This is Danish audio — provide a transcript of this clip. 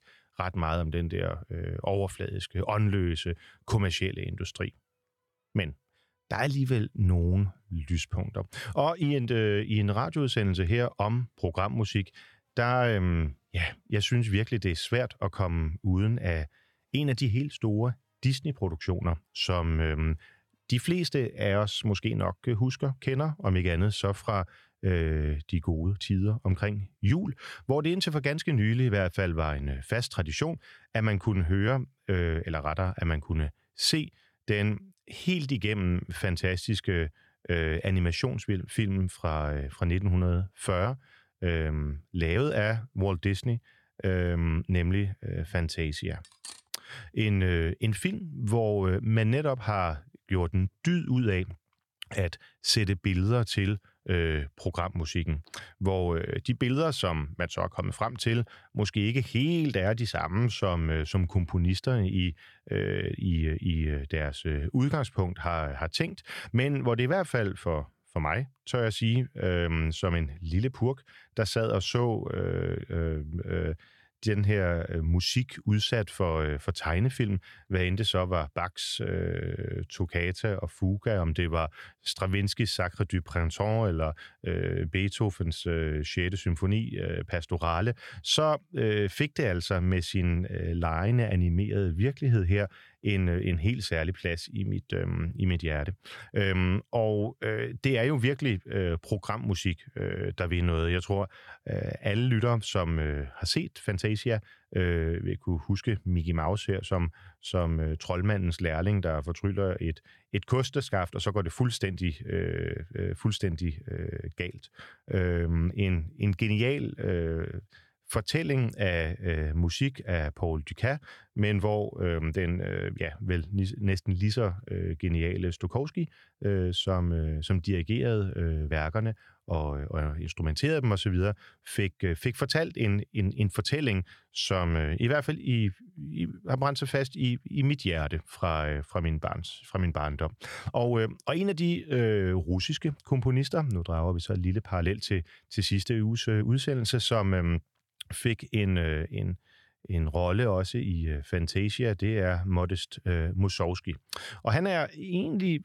ret meget om den der øh, overfladiske, åndløse, kommersielle industri. Men der er alligevel nogle lyspunkter. Og i en, øh, i en radioudsendelse her om programmusik, der, øh, ja, jeg synes virkelig, det er svært at komme uden af en af de helt store Disney-produktioner, som øh, de fleste af os måske nok husker, kender, om ikke andet så fra øh, de gode tider omkring jul, hvor det indtil for ganske nylig i hvert fald var en fast tradition, at man kunne høre, øh, eller retter, at man kunne se den helt igennem fantastiske øh, animationsfilm fra øh, fra 1940, øh, lavet af Walt Disney, øh, nemlig øh, Fantasia. En, øh, en film, hvor øh, man netop har gjort den dyd ud af at sætte billeder til programmusikken, hvor de billeder, som man så er kommet frem til, måske ikke helt er de samme, som som komponisterne i, i, i deres udgangspunkt har, har tænkt, men hvor det i hvert fald for, for mig, tør jeg siger, øh, som en lille purk, der sad og så. Øh, øh, den her øh, musik udsat for, øh, for tegnefilm, hvad end det så var Bachs, øh, Tokata og Fuga, om det var Stravinskis Sacre du Printemps eller øh, Beethovens øh, 6. symfoni, øh, Pastorale, så øh, fik det altså med sin øh, legende animerede virkelighed her. En, en helt særlig plads i mit øh, i mit hjerte. Øhm, og øh, det er jo virkelig øh, programmusik øh, der vil noget. Jeg tror øh, alle lytter, som øh, har set Fantasia øh, vil kunne huske Mickey Mouse her som som øh, troldmandens lærling der fortryller et et kosteskaft og så går det fuldstændig øh, fuldstændig øh, galt. Øh, en en genial øh, fortællingen af øh, musik af Paul Dukas, men hvor øh, den øh, ja vel næsten lige så øh, geniale Stokowski, øh, som øh, som dirigerede øh, værkerne og, og instrumenterede dem osv., fik, øh, fik fortalt en en en fortælling, som øh, i hvert fald i, i har brændt sig fast i i mit hjerte fra øh, fra, min barns, fra min barndom, Og øh, og en af de øh, russiske komponister, nu drager vi så en lille parallel til til sidste uges øh, udsendelse, som øh, fik en, en, en rolle også i Fantasia. Det er Modest øh, Mussorgsky. Og han er egentlig øh,